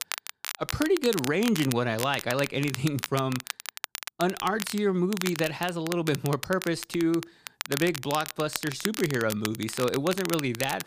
a pretty good range in what I like. I like anything from an artsier movie that has a little bit more purpose to the big blockbuster superhero movie. So it wasn't really that